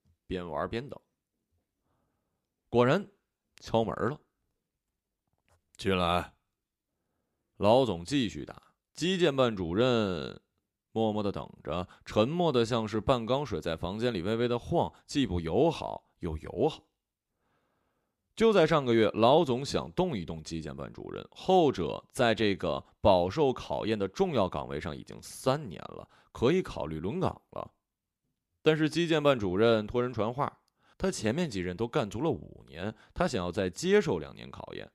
边玩边等。果然，敲门了，进来。老总继续打，基建办主任默默的等着，沉默的像是半缸水在房间里微微的晃，既不友好又友好。就在上个月，老总想动一动基建办主任，后者在这个饱受考验的重要岗位上已经三年了，可以考虑轮岗了。但是基建办主任托人传话，他前面几任都干足了五年，他想要再接受两年考验